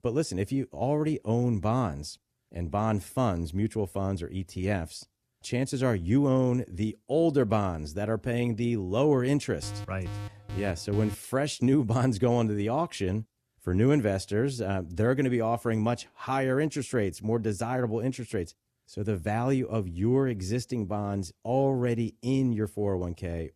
But listen, if you already own bonds and bond funds, mutual funds or ETFs, chances are you own the older bonds that are paying the lower interest. Right? Yeah, so when fresh new bonds go into the auction, for new investors, uh, they're going to be offering much higher interest rates, more desirable interest rates. So the value of your existing bonds already in your 401k